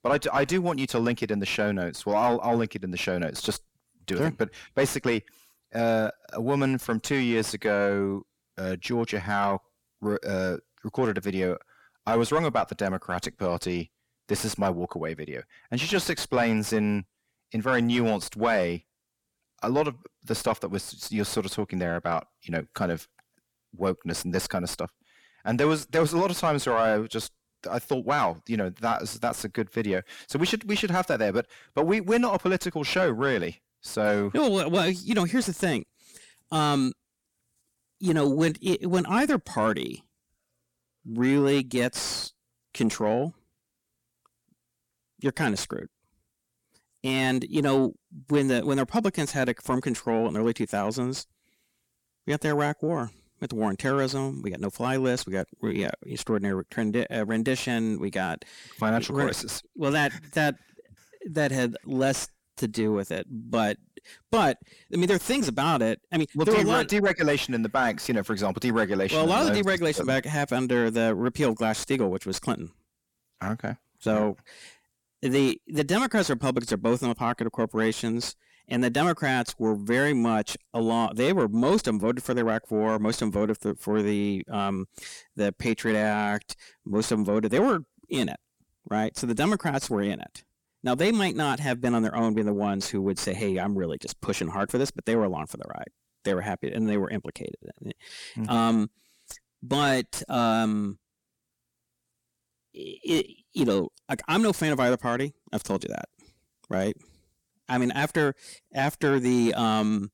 but i do, I do want you to link it in the show notes well i'll, I'll link it in the show notes just do sure. it but basically uh, a woman from two years ago uh, georgia howe uh, recorded a video i was wrong about the democratic party this is my walkaway video and she just explains in in very nuanced way a lot of the stuff that was you're sort of talking there about you know kind of wokeness and this kind of stuff and there was there was a lot of times where i just i thought wow you know that's that's a good video so we should we should have that there but but we, we're not a political show really so no, well, well you know here's the thing um you know when it, when either party Really gets control, you're kind of screwed. And you know when the when the Republicans had a firm control in the early 2000s, we got the Iraq War, we got the war on terrorism, we got no fly list, we got yeah extraordinary trendi- rendition, we got financial crisis. Well, that that that had less to do with it, but. But I mean there are things about it. I mean, well, there dere- were a lot... deregulation in the banks, you know, for example, deregulation. Well, a lot of the deregulation things. back half under the repeal of Glass Steagall, which was Clinton. Okay. So okay. the the Democrats and Republicans are both in the pocket of corporations, and the Democrats were very much along. They were most of them voted for the Iraq War, most of them voted for, for the um, the Patriot Act. Most of them voted they were in it, right? So the Democrats were in it. Now, they might not have been on their own being the ones who would say, hey, I'm really just pushing hard for this. But they were along for the ride. They were happy and they were implicated in it. Mm-hmm. Um, but, um, it, you know, I, I'm no fan of either party. I've told you that. Right. I mean, after after the. Um,